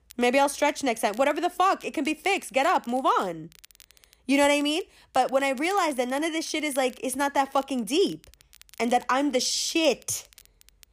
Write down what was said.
Maybe I'll stretch next time. Whatever the fuck. It can be fixed. Get up. Move on. You know what I mean? But when I realized that none of this shit is like, it's not that fucking deep and that I'm the shit.